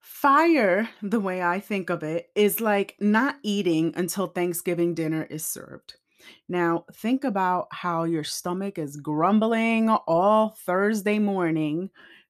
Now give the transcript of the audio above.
Fire, the way I think of it, is like not eating until Thanksgiving dinner is served. Now, think about how your stomach is grumbling all Thursday morning